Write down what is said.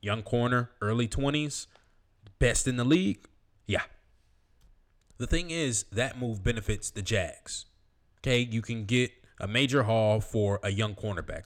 Young corner, early 20s, best in the league. Yeah. The thing is, that move benefits the Jags. Okay, you can get a major haul for a young cornerback.